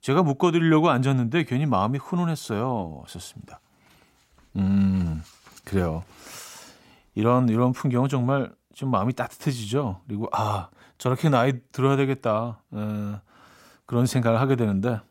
제가 묶어드리려고 앉았는데 괜히 마음이 훈훈했어요. 썼습니다. 음 그래요. 이런 이런 풍경은 정말 좀 마음이 따뜻해지죠. 그리고 아 저렇게 나이 들어야 되겠다. 에, 그런 생각을 하게 되는데